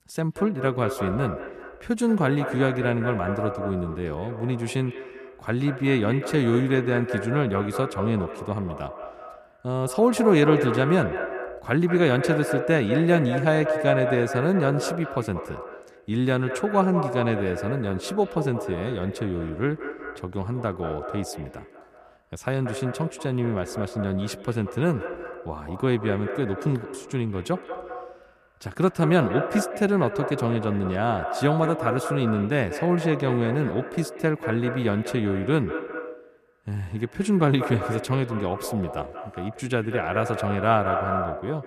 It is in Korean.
샘플이라고 할수 있는 표준 관리 규약이라는 걸 만들어 두고 있는데요. 문의 주신 관리비의 연체 요율에 대한 기준을 여기서 정해 놓기도 합니다. 어, 서울시로 예를 들자면, 관리비가 연체됐을 때 1년 이하의 기간에 대해서는 연 12%, 1년을 초과한 기간에 대해서는 연 15%의 연체 요율을 적용한다고 되어 있습니다. 사연 주신 청취자님이 말씀하신 연 20%는, 와, 이거에 비하면 꽤 높은 수준인 거죠? 자, 그렇다면, 오피스텔은 어떻게 정해졌느냐? 지역마다 다를 수는 있는데, 서울시의 경우에는 오피스텔 관리비 연체 요율은 이게 표준관리규약에서 정해둔 게 없습니다. 그러니까 입주자들이 알아서 정해라라고 하는 거고요.